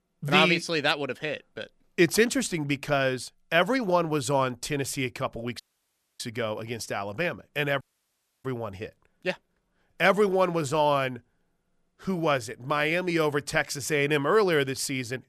obviously that would have hit, but it's interesting because everyone was on Tennessee a couple weeks ago against Alabama, and everyone hit. Yeah, everyone was on. Who was it? Miami over Texas A and M earlier this season,